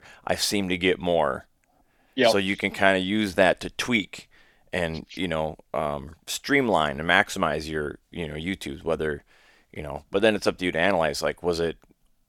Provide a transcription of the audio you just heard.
i seem to get more Yep. So you can kind of use that to tweak, and you know, um, streamline and maximize your you know YouTube. Whether you know, but then it's up to you to analyze. Like, was it?